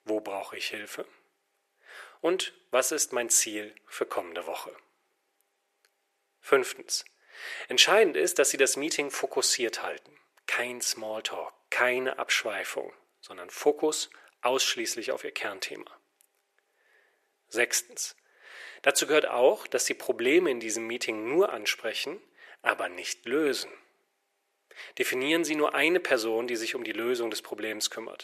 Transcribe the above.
Wo brauche ich Hilfe? Und was ist mein Ziel für kommende Woche? Fünftens. Entscheidend ist, dass Sie das Meeting fokussiert halten, kein Smalltalk, keine Abschweifung, sondern Fokus ausschließlich auf Ihr Kernthema. Sechstens. Dazu gehört auch, dass Sie Probleme in diesem Meeting nur ansprechen, aber nicht lösen. Definieren Sie nur eine Person, die sich um die Lösung des Problems kümmert,